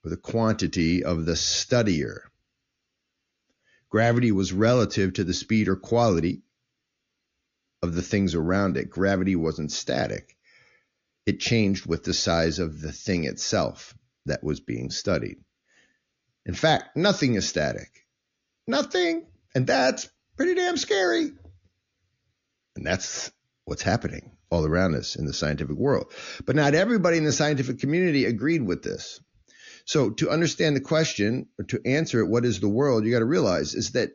or the quantity of the studier. Gravity was relative to the speed or quality of the things around it. Gravity wasn't static, it changed with the size of the thing itself that was being studied. In fact, nothing is static. Nothing. And that's pretty damn scary. And that's what's happening all around us in the scientific world. But not everybody in the scientific community agreed with this. So to understand the question or to answer it, what is the world? You got to realize is that